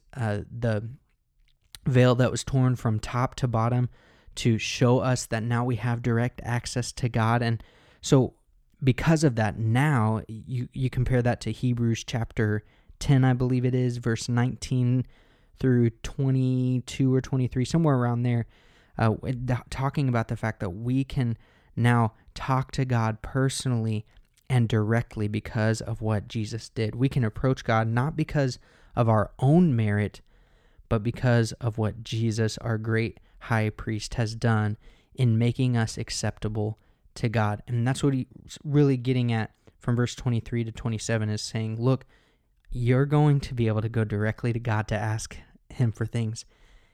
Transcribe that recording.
the veil that was torn from top to bottom to show us that now we have direct access to God, and so. Because of that, now you, you compare that to Hebrews chapter 10, I believe it is, verse 19 through 22 or 23, somewhere around there, uh, talking about the fact that we can now talk to God personally and directly because of what Jesus did. We can approach God not because of our own merit, but because of what Jesus, our great high priest, has done in making us acceptable to god and that's what he's really getting at from verse 23 to 27 is saying look you're going to be able to go directly to god to ask him for things